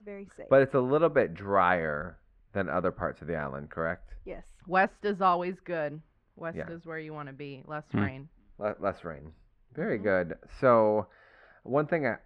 very safe. But it's a little bit drier than other parts of the island, correct? Yes. West is always good. West yeah. is where you want to be. Less mm-hmm. rain. Le- less rain. Very mm-hmm. good. So. One thing,